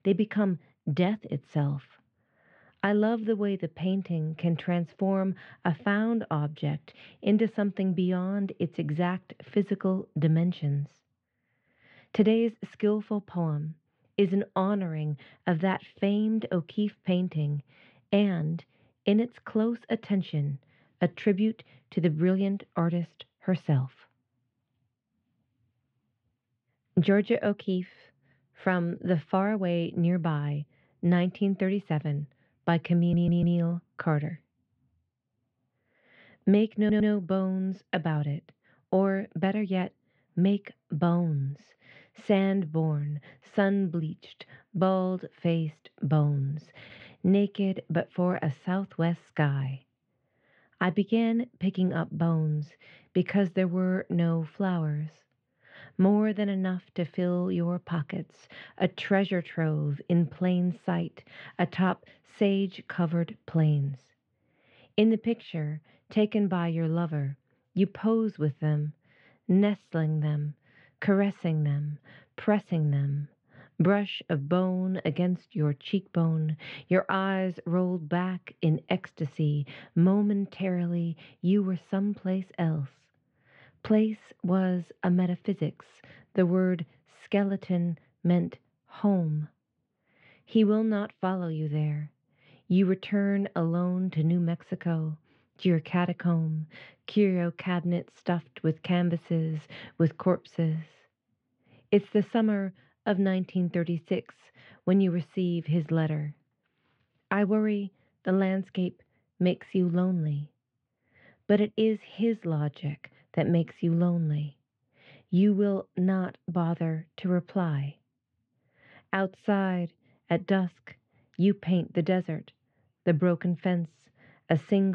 They become Death itself. I love the way the painting can transform a found object into something beyond its exact physical dimensions. Today's skillful poem is an honoring of that famed O'Keeffe painting and, in its close attention, a tribute to the brilliant artist herself. Georgia O'Keeffe. From the far away nearby, 1937, by Camille Carter. Make no bones about it, or better yet, make bones. Sand born, sun bleached, bald faced bones, naked but for a southwest sky. I began picking up bones because there were no flowers. More than enough to fill your pockets, a treasure trove in plain sight atop sage covered plains. In the picture taken by your lover, you pose with them, nestling them, caressing them, pressing them, brush of bone against your cheekbone, your eyes rolled back in ecstasy, momentarily you were someplace else. Place was a metaphysics. The word skeleton meant home. He will not follow you there. You return alone to New Mexico, to your catacomb, curio cabinet stuffed with canvases, with corpses. It's the summer of 1936 when you receive his letter. I worry the landscape makes you lonely. But it is his logic that makes you lonely. You will not bother to reply. Outside at dusk, you paint the desert, the broken fence, a